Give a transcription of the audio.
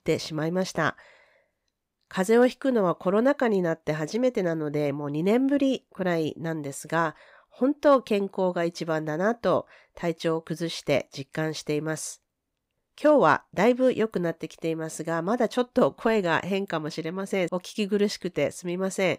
てしまいました。風邪をひくのはコロナ禍になって初めてなので、もう2年ぶりくらいなんですが、本当健康が一番だなと体調を崩して実感しています。今日はだいぶ良くなってきていますが、まだちょっと声が変かもしれません。お聞き苦しくてすみません